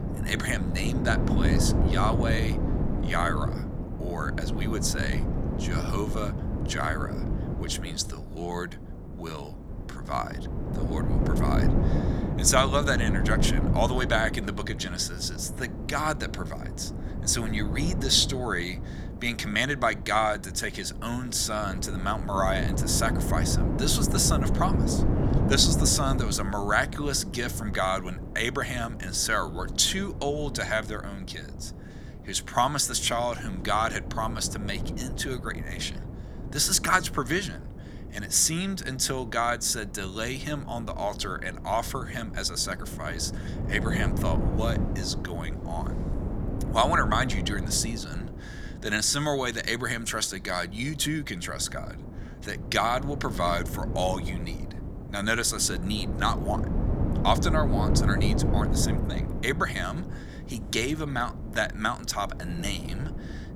And Abraham named that place Yahweh Yireh, or as we would say, Jehovah Jireh, which means the Lord will provide. The Lord will provide and so i love that introduction all the way back in the book of genesis it's the god that provides and so when you read this story being commanded by god to take his own son to the mount moriah and to sacrifice him this was the son of promise this was the son that was a miraculous gift from god when abraham and sarah were too old to have their own kids who's promised this child whom god had promised to make into a great nation this is god's provision and it seemed until God said, "Delay him on the altar and offer him as a sacrifice." Abraham thought, "What is going on?" Well, I want to remind you during the season that in a similar way that Abraham trusted God, you too can trust God. That God will provide for all you need. Now, notice I said need, not want. Often our wants and our needs aren't the same thing. Abraham he gave a mount- that mountaintop a name,